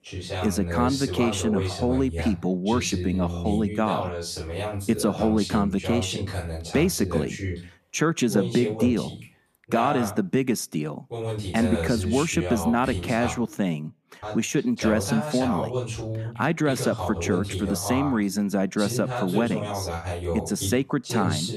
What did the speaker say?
is a convocation of holy people worshiping a holy God. It's a holy convocation. Basically, church is a big deal. God is the biggest deal. And because worship is not a casual thing, we shouldn't dress informally. I dress up for church for the same reasons I dress up for weddings. It's a sacred time